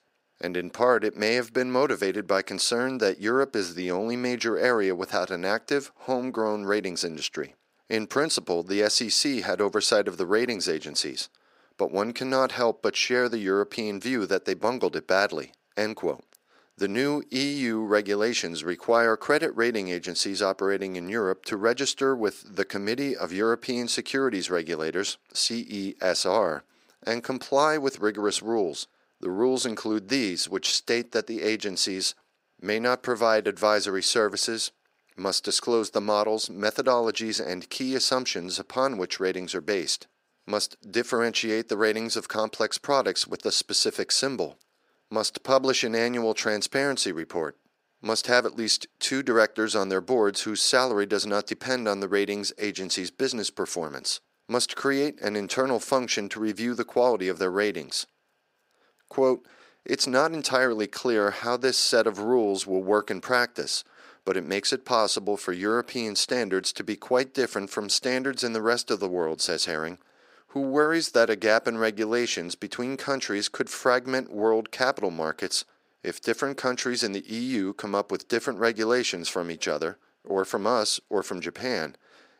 And in part, it may have been motivated by concern that Europe is the only major area without an active, homegrown ratings industry. In principle, the SEC had oversight of the ratings agencies, but one cannot help but share the European view that they bungled it badly. End quote. The new EU regulations require credit rating agencies operating in Europe to register with the Committee of European Securities Regulators CESR, and comply with rigorous rules. The rules include these which state that the agencies may not provide advisory services, must disclose the models, methodologies and key assumptions upon which ratings are based, must differentiate the ratings of complex products with a specific symbol, must publish an annual transparency report must have at least 2 directors on their boards whose salary does not depend on the ratings agency's business performance must create an internal function to review the quality of their ratings quote it's not entirely clear how this set of rules will work in practice but it makes it possible for european standards to be quite different from standards in the rest of the world says herring who worries that a gap in regulations between countries could fragment world capital markets? If different countries in the EU come up with different regulations from each other, or from us, or from Japan,